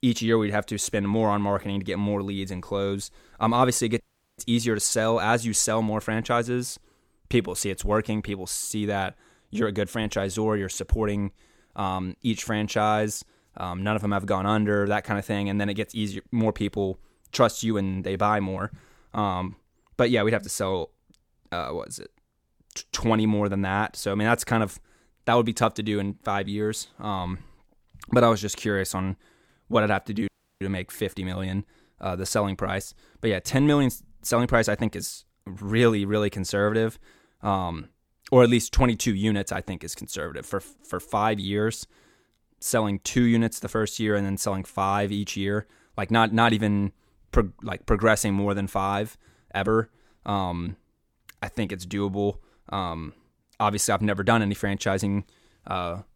each year, we'd have to spend more on marketing to get more leads and close. Um, obviously, it gets easier to sell as you sell more franchises. People see it's working. People see that you're a good franchisor. You're supporting um, each franchise. Um, none of them have gone under, that kind of thing. And then it gets easier. More people trust you and they buy more. Um, but yeah, we'd have to sell, uh, what is it, 20 more than that. So, I mean, that's kind of, that would be tough to do in five years. Um, But I was just curious on. What I'd have to do to make fifty million, uh, the selling price. But yeah, ten million selling price I think is really really conservative, um, or at least twenty two units I think is conservative for for five years, selling two units the first year and then selling five each year. Like not not even prog- like progressing more than five ever. Um, I think it's doable. Um, obviously, I've never done any franchising, uh,